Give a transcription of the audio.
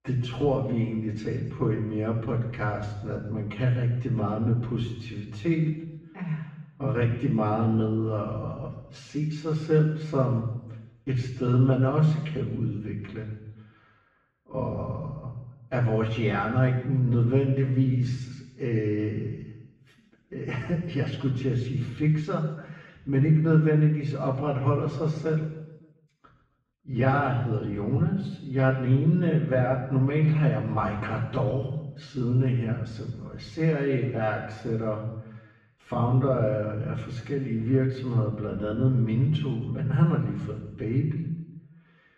det tror vi egentlig talt på i mere podcasten at man kan rigtig meget med positivitet ja. og rigtig meget med at se sig selv som et sted man også kan udvikle og at vores hjerner ikke nødvendigvis øh, jeg skulle til at sige fikser, men ikke nødvendigvis opretholder sig selv jeg hedder Jonas. Jeg er den ene vært. Normalt har jeg Migrador siden her, som jo i serieværksætter, iværksætter. Founder af forskellige virksomheder blandt andet Minto, men han har lige fået en baby.